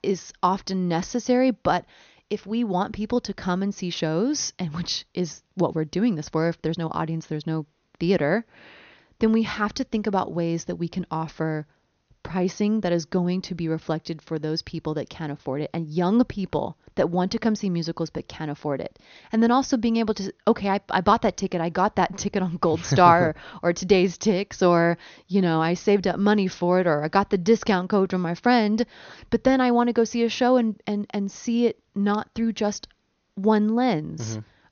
is often necessary. But if we want people to come and see shows, and which is what we're doing this for, if there's no audience, there's no theater, then we have to think about ways that we can offer. Pricing that is going to be reflected for those people that can't afford it and young people that want to come see musicals but can't afford it. And then also being able to, okay, I I bought that ticket, I got that ticket on Gold Star or, or today's ticks or, you know, I saved up money for it, or I got the discount code from my friend. But then I want to go see a show and, and and see it not through just one lens. Mm-hmm.